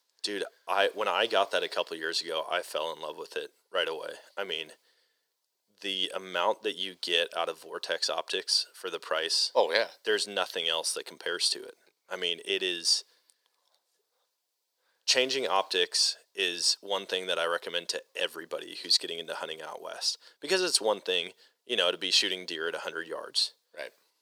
Dude, I when I got that a couple of years ago, I fell in love with it right away. I mean the amount that you get out of Vortex Optics for the price. Oh yeah. There's nothing else that compares to it. I mean, it is changing optics is one thing that I recommend to everybody who's getting into hunting out west. Because it's one thing, you know, to be shooting deer at 100 yards. Right.